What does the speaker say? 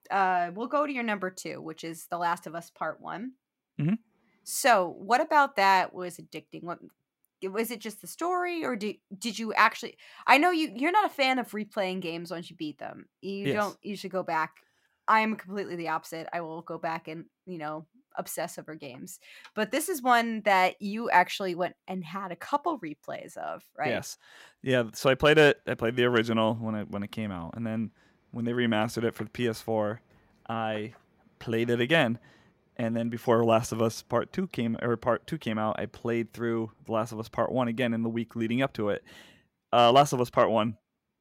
uh we'll go to your number two which is the last of us part one mm-hmm so, what about that was addicting? What was it just the story, or did did you actually I know you you're not a fan of replaying games once you beat them. You yes. don't you should go back. I am completely the opposite. I will go back and, you know, obsess over games. But this is one that you actually went and had a couple replays of, right? Yes, yeah, so I played it. I played the original when it when it came out. And then when they remastered it for the p s four, I played it again. And then before Last of Us Part Two came or Part Two came out, I played through The Last of Us Part One again in the week leading up to it. Uh, Last of Us Part One,